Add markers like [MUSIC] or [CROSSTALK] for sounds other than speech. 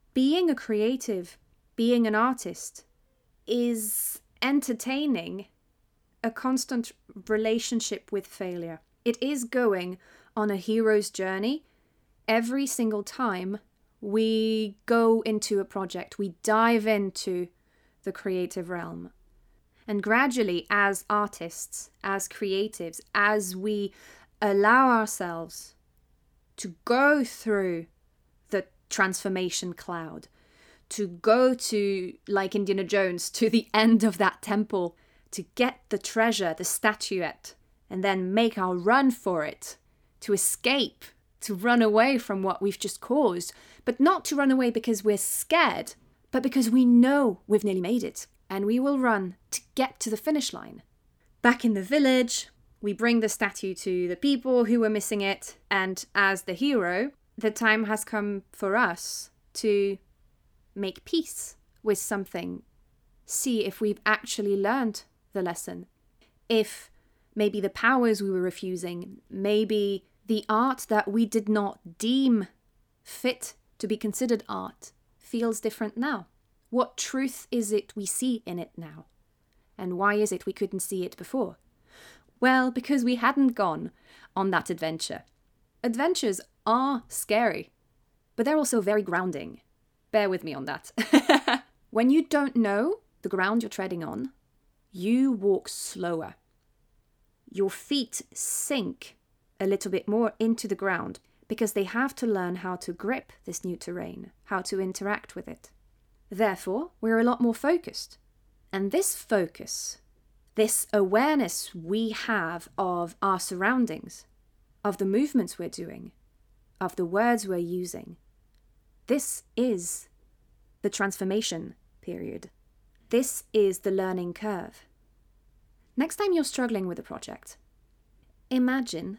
Being a creative, being an artist, is entertaining a constant relationship with failure. It is going on a hero's journey every single time we go into a project. We dive into the creative realm. And gradually, as artists, as creatives, as we allow ourselves to go through the transformation cloud, to go to, like Indiana Jones, to the end of that temple, to get the treasure, the statuette and then make our run for it to escape to run away from what we've just caused but not to run away because we're scared but because we know we've nearly made it and we will run to get to the finish line back in the village we bring the statue to the people who were missing it and as the hero the time has come for us to make peace with something see if we've actually learned the lesson if Maybe the powers we were refusing, maybe the art that we did not deem fit to be considered art feels different now. What truth is it we see in it now? And why is it we couldn't see it before? Well, because we hadn't gone on that adventure. Adventures are scary, but they're also very grounding. Bear with me on that. [LAUGHS] when you don't know the ground you're treading on, you walk slower. Your feet sink a little bit more into the ground because they have to learn how to grip this new terrain, how to interact with it. Therefore, we're a lot more focused. And this focus, this awareness we have of our surroundings, of the movements we're doing, of the words we're using, this is the transformation period. This is the learning curve. Next time you're struggling with a project, imagine